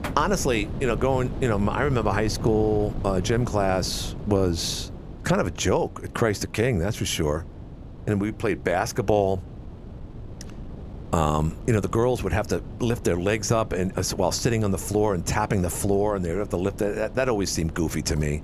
Honestly, you know, going, you know, I remember high school uh, gym class was kind of a joke at Christ the King, that's for sure. And we played basketball. Um, you know, the girls would have to lift their legs up and, uh, while sitting on the floor and tapping the floor, and they would have to lift it. that. That always seemed goofy to me